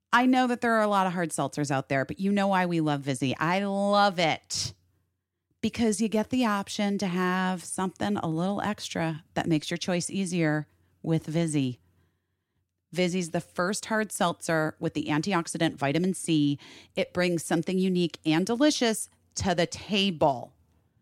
I know that there are a lot of hard seltzers out there, but you know why we love Vizzy. I love it because you get the option to have something a little extra that makes your choice easier. With Vizzy, Vizzy's the first hard seltzer with the antioxidant vitamin C. It brings something unique and delicious to the table.